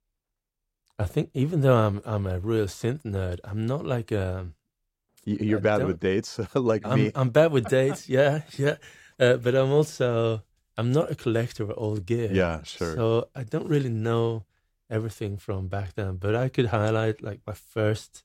i think even though i'm i'm a real synth nerd i'm not like um you're I bad with dates like me. I'm, I'm bad with dates yeah yeah uh, but i'm also i'm not a collector of old gear yeah sure so i don't really know everything from back then but i could highlight like my first